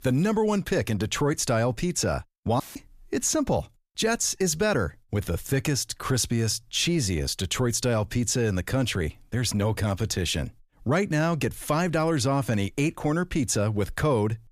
the number one pick in Detroit-style pizza. Why? It's simple. Jet's is better. With the thickest, crispiest, cheesiest Detroit-style pizza in the country, there's no competition. Right now, get five dollars off any eight corner pizza with code